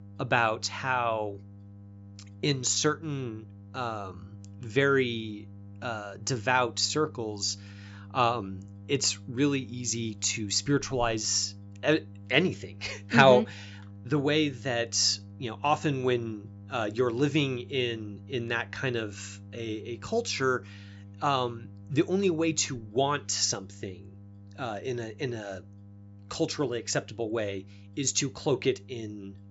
about how. In certain um, very uh, devout circles, um, it's really easy to spiritualize anything. Mm-hmm. How the way that you know often when uh, you're living in in that kind of a, a culture, um, the only way to want something uh, in a in a culturally acceptable way. Is to cloak it in